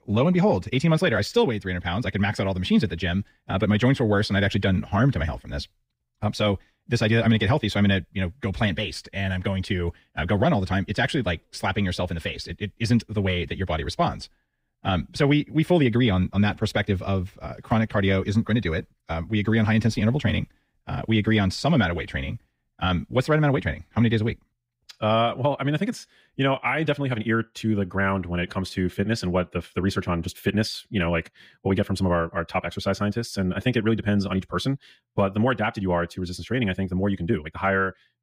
lo and behold, eighteen months later, I still weighed three hundred pounds. I could max out all the machines at the gym, uh, but my joints were worse, and I'd actually done harm to my health from this. Um, so, this idea that I'm going to get healthy, so I'm going to you know go plant based and I'm going to uh, go run all the time—it's actually like slapping yourself in the face. it, it isn't the way that your body responds. Um, so we we fully agree on on that perspective of uh, chronic cardio isn't going to do it. Um, we agree on high intensity interval training. Uh, we agree on some amount of weight training. Um, what's the right amount of weight training? How many days a week? Uh, well, I mean, I think it's you know I definitely have an ear to the ground when it comes to fitness and what the the research on just fitness you know like what we get from some of our, our top exercise scientists. And I think it really depends on each person. But the more adapted you are to resistance training, I think the more you can do, like the higher,